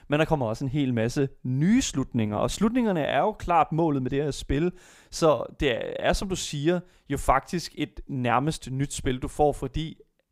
Men der kommer også en hel masse nye slutninger. Og slutningerne er jo klart målet med det her spil. Så det er, som du siger, jo faktisk et nærmest nyt spil, du får, fordi...